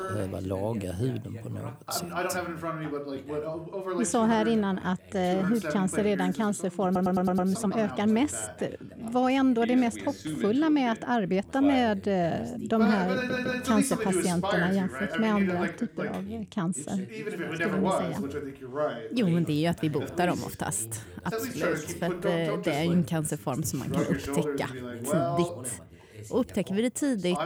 laga huden på något sätt. Vi sa här innan att hudcancer är den cancerform som ökar mest. Vad är ändå det mest hoppfulla med att arbeta med de här cancerpatienterna jämfört med andra typer av cancer? Skulle ni säga? Jo, men det är ju att vi botar dem oftast. Absolut, för att det är ju en cancerform som man kan upptäcka tidigt. Och upptäcker vi det